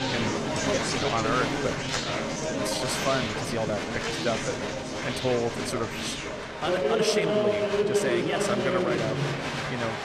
in you know on Earth. But uh, it's just fun to see all that mixed up and, and told and sort of un- unashamedly just saying, yes, I'm going to write a you know